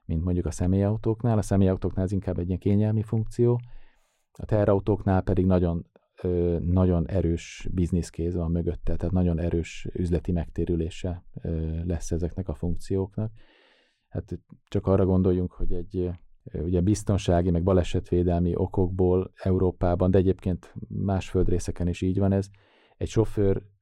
mint mondjuk a személyautóknál. A személyautóknál ez inkább egy kényelmi funkció, a teherautóknál pedig nagyon nagyon erős bizniszkéz van mögötte, tehát nagyon erős üzleti megtérülése lesz ezeknek a funkcióknak. Hát csak arra gondoljunk, hogy egy ugye biztonsági, meg balesetvédelmi okokból Európában, de egyébként más földrészeken is így van ez, egy sofőr